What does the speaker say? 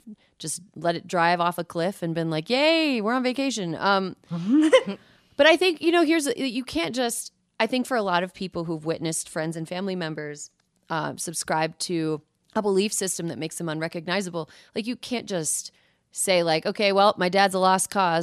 just let it drive off a cliff and been like, yay, we're on vacation. Um, but I think, you know, here's, you can't just, I think for a lot of people who've witnessed friends and family members uh, subscribe to a belief system that makes them unrecognizable, like you can't just. Say like okay, well, my dad's a lost